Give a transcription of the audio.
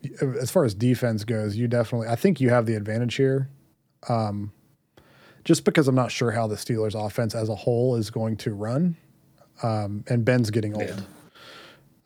as far as defense goes, you definitely. I think you have the advantage here. Um. Just because I'm not sure how the Steelers' offense as a whole is going to run, um, and Ben's getting old, yeah.